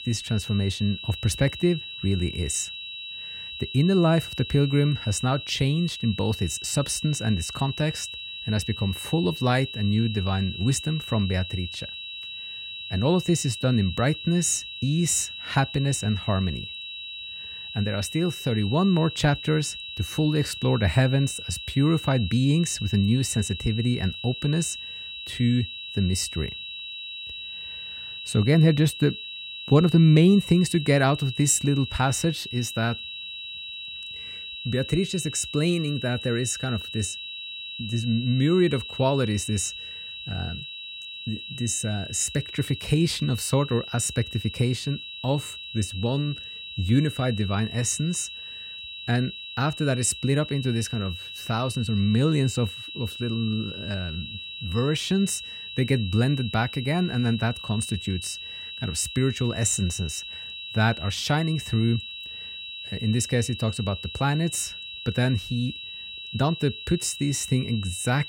this transformation of perspective really is. The inner life of the pilgrim has now changed in both its substance and its context and has become full of light and new divine wisdom from Beatrice. And all of this is done in brightness, ease, happiness, and harmony. And there are still thirty-one more chapters to fully explore the heavens as purified beings with a new sensitivity and openness to the mystery. So again, here just the, one of the main things to get out of this little passage is that Beatrice is explaining that there is kind of this this myriad of qualities, this uh, this uh, spectrification of sort or aspectification of this one unified divine essence and after that is split up into this kind of thousands or millions of, of little uh, versions they get blended back again and then that constitutes kind of spiritual essences that are shining through in this case he talks about the planets but then he Dante puts this thing